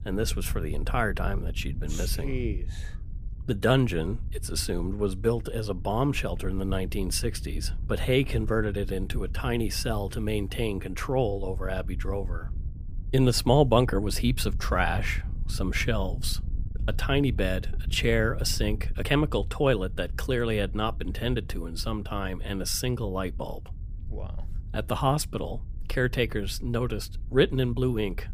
and this was for the entire time that she'd been missing. Jeez. the dungeon it's assumed was built as a bomb shelter in the nineteen sixties but hay converted it into a tiny cell to maintain control over abby drover in the small bunker was heaps of trash some shelves. A tiny bed, a chair, a sink, a chemical toilet that clearly had not been tended to in some time, and a single light bulb. Wow. At the hospital, caretakers noticed, written in blue ink,